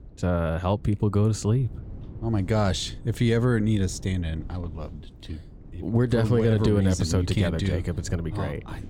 to help people go to sleep. Oh my gosh! If you ever need a stand-in, I would love to. We're definitely going to do an episode together, do... Jacob. It's going to be great. Uh, I,